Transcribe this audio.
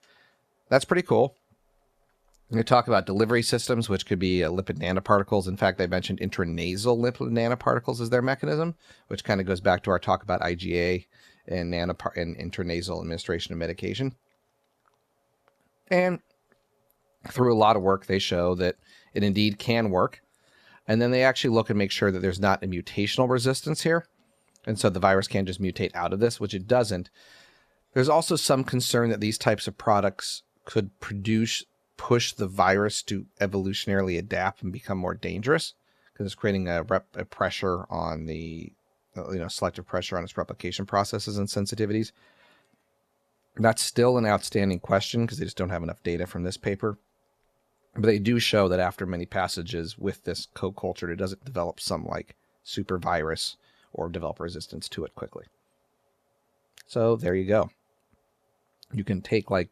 That's pretty cool. I'm going to talk about delivery systems, which could be a lipid nanoparticles. In fact, I mentioned intranasal lipid nanoparticles as their mechanism, which kind of goes back to our talk about IgA and in and intranasal administration of medication. And through a lot of work they show that it indeed can work. And then they actually look and make sure that there's not a mutational resistance here and so the virus can just mutate out of this, which it doesn't. There's also some concern that these types of products could produce push the virus to evolutionarily adapt and become more dangerous because it's creating a, rep, a pressure on the you know selective pressure on its replication processes and sensitivities that's still an outstanding question because they just don't have enough data from this paper but they do show that after many passages with this co-culture it doesn't develop some like super virus or develop resistance to it quickly so there you go you can take like